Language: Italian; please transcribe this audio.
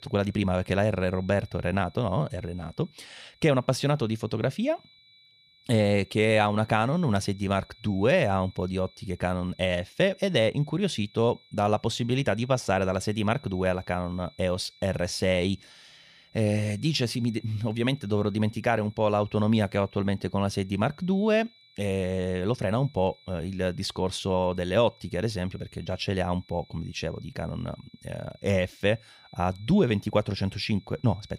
quella di prima, perché la R è Roberto Renato, no? È Renato, che è un appassionato di fotografia. Eh, che ha una Canon, una 6D Mark II, ha un po' di ottiche Canon EF ed è incuriosito dalla possibilità di passare dalla 6D Mark II alla Canon EOS R6. Eh, dice, sì, mi d- ovviamente dovrò dimenticare un po' l'autonomia che ho attualmente con la 6D Mark II, eh, lo frena un po' il discorso delle ottiche, ad esempio, perché già ce le ha un po', come dicevo, di Canon eh, EF a 22405. No,